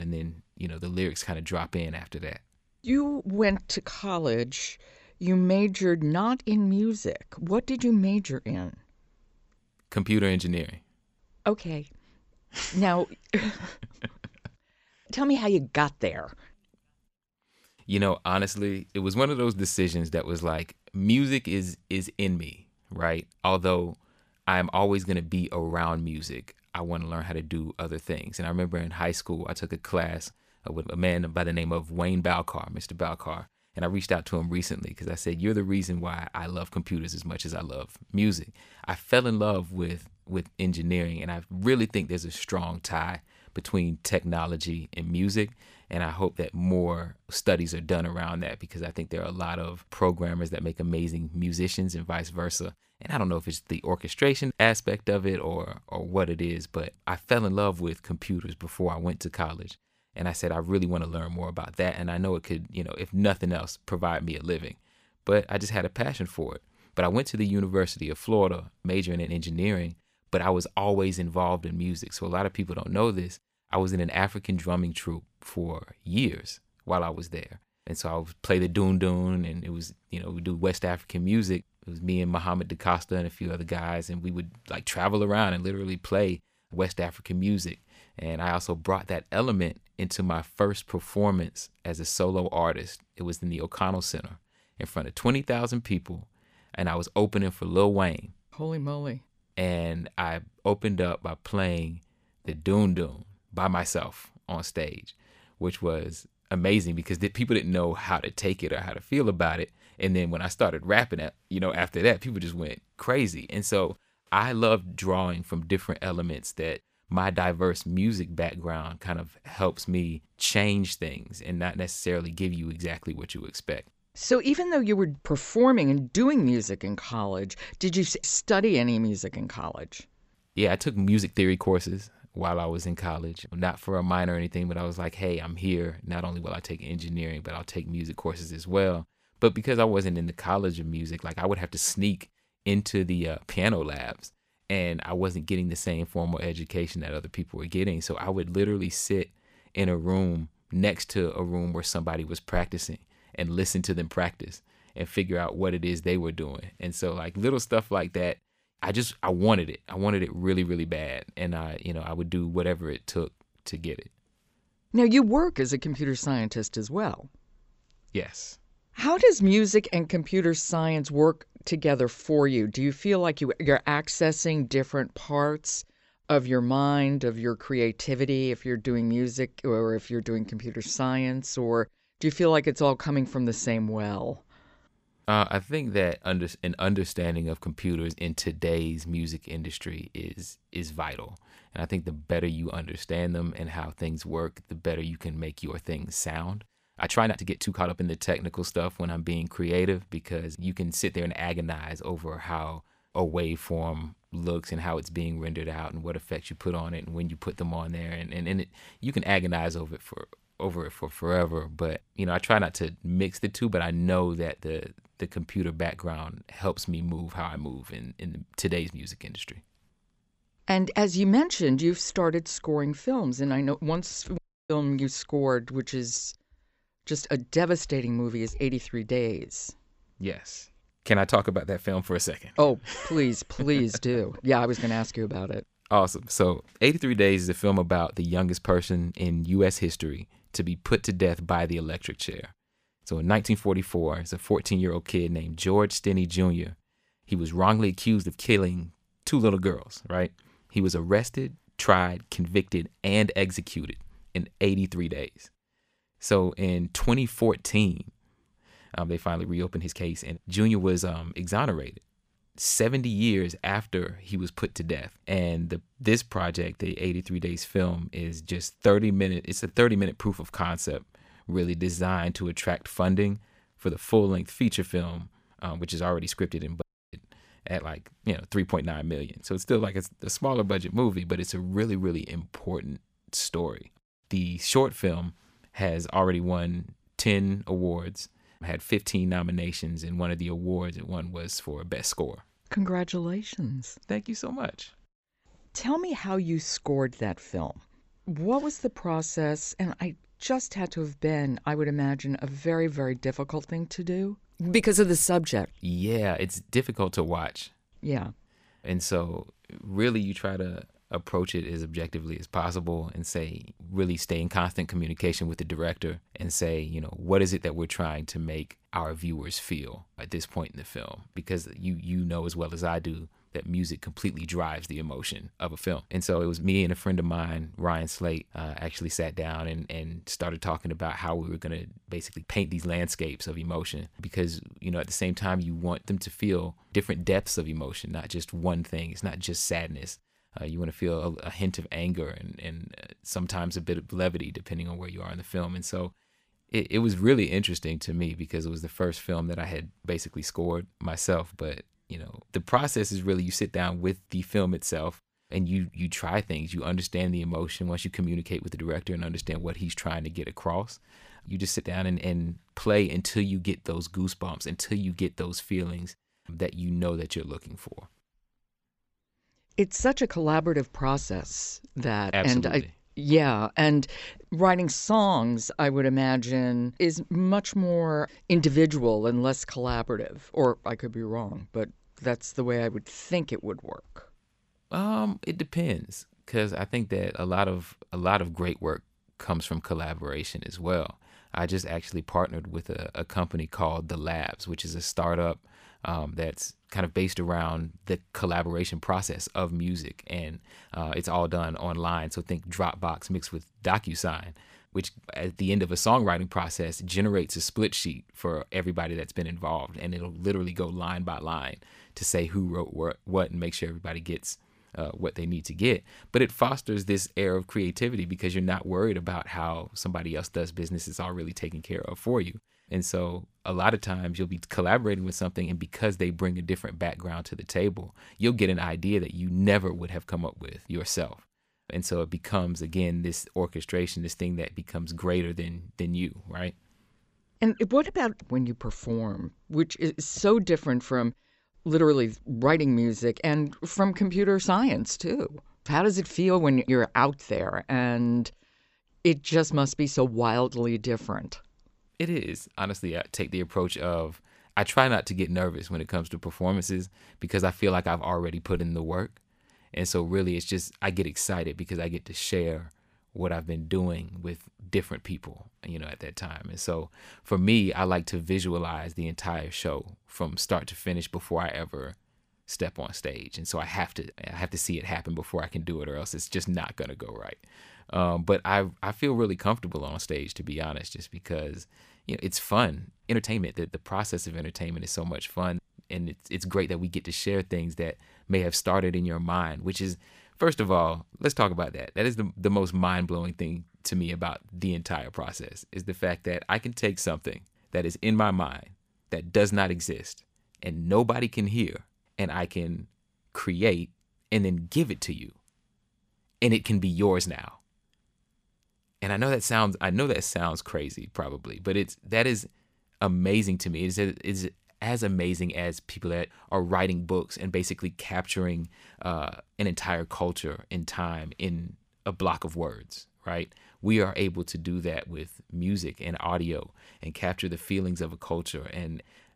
and then you know the lyrics kind of drop in after that you went to college you majored not in music what did you major in computer engineering okay now tell me how you got there you know honestly it was one of those decisions that was like music is is in me right although i'm always going to be around music i want to learn how to do other things and i remember in high school i took a class with a man by the name of Wayne Balcar mr Balcar and i reached out to him recently cuz i said you're the reason why i love computers as much as i love music i fell in love with with engineering and i really think there's a strong tie between technology and music and i hope that more studies are done around that because i think there are a lot of programmers that make amazing musicians and vice versa and i don't know if it's the orchestration aspect of it or, or what it is but i fell in love with computers before i went to college and i said i really want to learn more about that and i know it could you know if nothing else provide me a living but i just had a passion for it but i went to the university of florida majoring in engineering but i was always involved in music so a lot of people don't know this i was in an african drumming troupe for years, while I was there, and so I would play the dundun, and it was you know we do West African music. It was me and Muhammad da costa and a few other guys, and we would like travel around and literally play West African music. And I also brought that element into my first performance as a solo artist. It was in the O'Connell Center in front of twenty thousand people, and I was opening for Lil Wayne. Holy moly! And I opened up by playing the dundun by myself on stage. Which was amazing because people didn't know how to take it or how to feel about it. And then when I started rapping, you know, after that, people just went crazy. And so I love drawing from different elements that my diverse music background kind of helps me change things and not necessarily give you exactly what you expect. So even though you were performing and doing music in college, did you study any music in college? Yeah, I took music theory courses. While I was in college, not for a minor or anything, but I was like, hey, I'm here. Not only will I take engineering, but I'll take music courses as well. But because I wasn't in the college of music, like I would have to sneak into the uh, piano labs and I wasn't getting the same formal education that other people were getting. So I would literally sit in a room next to a room where somebody was practicing and listen to them practice and figure out what it is they were doing. And so, like, little stuff like that i just i wanted it i wanted it really really bad and i you know i would do whatever it took to get it. now you work as a computer scientist as well yes how does music and computer science work together for you do you feel like you, you're accessing different parts of your mind of your creativity if you're doing music or if you're doing computer science or do you feel like it's all coming from the same well. Uh, I think that under, an understanding of computers in today's music industry is is vital, and I think the better you understand them and how things work, the better you can make your things sound. I try not to get too caught up in the technical stuff when I'm being creative because you can sit there and agonize over how a waveform looks and how it's being rendered out and what effects you put on it and when you put them on there, and and, and it, you can agonize over it for. Over it for forever, but you know I try not to mix the two. But I know that the the computer background helps me move how I move in, in today's music industry. And as you mentioned, you've started scoring films, and I know once film you scored, which is just a devastating movie, is eighty three days. Yes, can I talk about that film for a second? Oh, please, please do. Yeah, I was going to ask you about it. Awesome. So eighty three days is a film about the youngest person in U.S. history. To be put to death by the electric chair, so in 1944, it's a 14-year-old kid named George Stinney Jr. He was wrongly accused of killing two little girls, right? He was arrested, tried, convicted, and executed in 83 days. So in 2014, um, they finally reopened his case, and Jr. was um, exonerated. Seventy years after he was put to death, and the, this project, the 83 Days film, is just 30 minutes. It's a 30 minute proof of concept, really designed to attract funding for the full length feature film, um, which is already scripted and budgeted at like you know 3.9 million. So it's still like it's a, a smaller budget movie, but it's a really really important story. The short film has already won 10 awards, had 15 nominations, and one of the awards it won was for best score. Congratulations. Thank you so much. Tell me how you scored that film. What was the process? And I just had to have been, I would imagine, a very, very difficult thing to do because of the subject. Yeah, it's difficult to watch. Yeah. And so, really, you try to approach it as objectively as possible and say really stay in constant communication with the director and say you know what is it that we're trying to make our viewers feel at this point in the film because you you know as well as I do that music completely drives the emotion of a film And so it was me and a friend of mine, Ryan Slate uh, actually sat down and, and started talking about how we were gonna basically paint these landscapes of emotion because you know at the same time you want them to feel different depths of emotion not just one thing it's not just sadness. Uh, you want to feel a hint of anger and, and sometimes a bit of levity depending on where you are in the film and so it, it was really interesting to me because it was the first film that i had basically scored myself but you know the process is really you sit down with the film itself and you you try things you understand the emotion once you communicate with the director and understand what he's trying to get across you just sit down and, and play until you get those goosebumps until you get those feelings that you know that you're looking for it's such a collaborative process that and I, yeah and writing songs, I would imagine is much more individual and less collaborative or I could be wrong, but that's the way I would think it would work. Um, it depends because I think that a lot of a lot of great work comes from collaboration as well. I just actually partnered with a, a company called The Labs, which is a startup. Um, that's kind of based around the collaboration process of music. And uh, it's all done online. So think Dropbox mixed with DocuSign, which at the end of a songwriting process generates a split sheet for everybody that's been involved. And it'll literally go line by line to say who wrote what and make sure everybody gets uh, what they need to get. But it fosters this air of creativity because you're not worried about how somebody else does business. It's all really taken care of for you. And so, a lot of times you'll be collaborating with something and because they bring a different background to the table you'll get an idea that you never would have come up with yourself and so it becomes again this orchestration this thing that becomes greater than than you right and what about when you perform which is so different from literally writing music and from computer science too how does it feel when you're out there and it just must be so wildly different it is honestly. I take the approach of I try not to get nervous when it comes to performances because I feel like I've already put in the work, and so really it's just I get excited because I get to share what I've been doing with different people, you know, at that time. And so for me, I like to visualize the entire show from start to finish before I ever step on stage, and so I have to I have to see it happen before I can do it, or else it's just not gonna go right. Um, but I I feel really comfortable on stage to be honest, just because you know it's fun entertainment the, the process of entertainment is so much fun and it's, it's great that we get to share things that may have started in your mind which is first of all let's talk about that that is the, the most mind-blowing thing to me about the entire process is the fact that i can take something that is in my mind that does not exist and nobody can hear and i can create and then give it to you and it can be yours now and I know that sounds, I know that sounds crazy probably, but it's, that is amazing to me. It is as amazing as people that are writing books and basically capturing, uh, an entire culture in time in a block of words, right? We are able to do that with music and audio and capture the feelings of a culture and